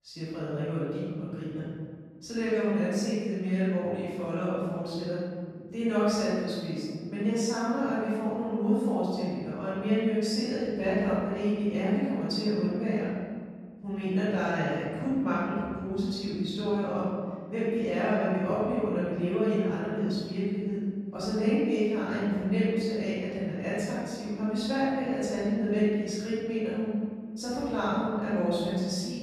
siger Frederik Oldin og griner. Så lægger hun ansigtet i mere alvorlige folder og fortsætter. Det er nok sat på spidsen, men jeg savner, at vi får nogle modforestillinger og en mere nuanceret debat om, hvad det egentlig er, vi kommer til at undvære. Hun mener, der er akut mangel på positive historier om, hvem vi er og hvad vi oplever, når vi lever i en anderledes virkelighed. Og så længe vi ikke har en fornemmelse af, at den er attraktiv, har vi svært ved at tage de nødvendige skridt, mener hun. Så forklarer hun, at vores fantasi